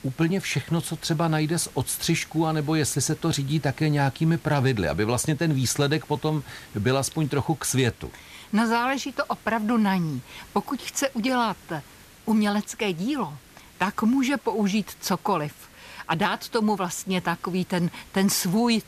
úplně všechno, co třeba najde z odstřižků, anebo jestli se to řídí také nějakými pravidly, aby vlastně ten výsledek potom byl aspoň trochu k světu. No záleží to opravdu na ní. Pokud chce udělat umělecké dílo, tak může použít cokoliv a dát tomu vlastně takový ten, ten svůj